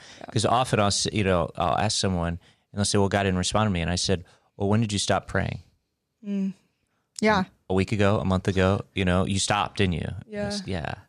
because yeah. often I'll, you know, I'll ask someone and they will say, "Well, God didn't respond to me," and I said, "Well, when did you stop praying?" Mm. Yeah, and a week ago, a month ago, you know, you stopped, didn't you? Yeah. Said, yeah.